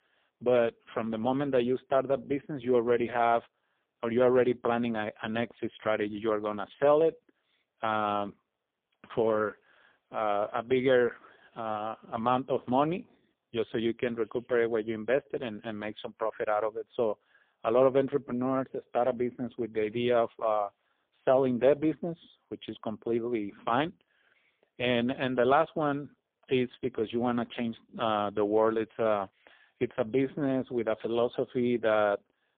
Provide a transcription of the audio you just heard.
But from the moment that you start that business, you already have or you're already planning an exit strategy. You are going to sell it um, for uh, a bigger uh, amount of money just so you can recuperate what you invested and, and make some profit out of it. So a lot of entrepreneurs start a business with the idea of. Uh, selling that business which is completely fine and and the last one is because you want to change uh, the world it's a it's a business with a philosophy that